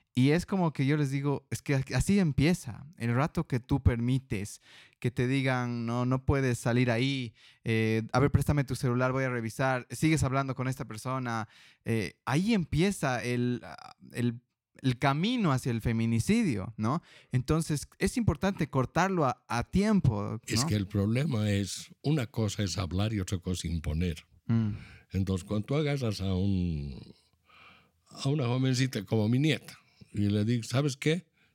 Y es como que yo les digo, es que así empieza el rato que tú permites que te digan, no, no puedes salir ahí, eh, a ver, préstame tu celular, voy a revisar, sigues hablando con esta persona, eh, ahí empieza el, el, el camino hacia el feminicidio, ¿no? Entonces, es importante cortarlo a, a tiempo. ¿no? Es que el problema es, una cosa es hablar y otra cosa es imponer. Mm. Entonces, cuando tú agarras a, un, a una jovencita como mi nieta. Y le digo, ¿sabes qué?